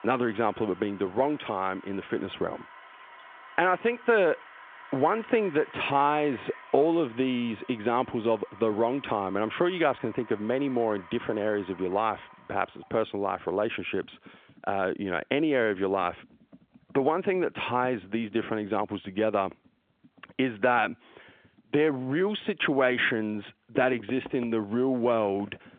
another example of it being the wrong time in the fitness realm and i think the one thing that ties all of these examples of the wrong time and i'm sure you guys can think of many more in different areas of your life perhaps it's personal life relationships uh, you know any area of your life the one thing that ties these different examples together is that they're real situations that exist in the real world,